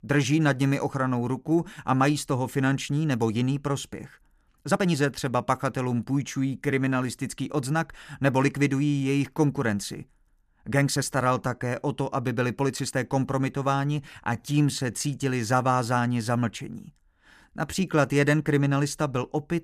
Drží nad nimi ochranou ruku a mají z toho finanční nebo jiný prospěch. Za peníze třeba pachatelům půjčují kriminalistický odznak nebo likvidují jejich konkurenci. Gang se staral také o to, aby byli policisté kompromitováni a tím se cítili zavázáni zamlčení. Například jeden kriminalista byl